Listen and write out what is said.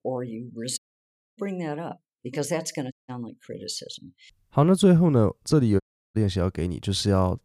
or you resent bring that up because that's going to sound like criticism 好，那最后呢？这里有练习要给你，就是要